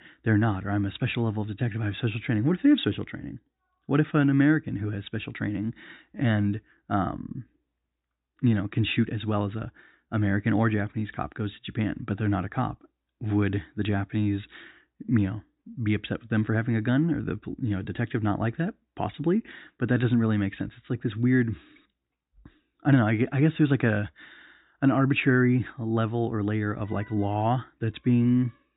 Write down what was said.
they're not, or I'm a special level of detective. I have special training. What if they have special training? What if an American who has special training and um, you know can shoot as well as a American or Japanese cop goes to Japan, but they're not a cop? Would the Japanese, you know? be upset with them for having a gun or the you know detective not like that possibly but that doesn't really make sense it's like this weird i don't know i guess there's like a an arbitrary level or layer of like law that's being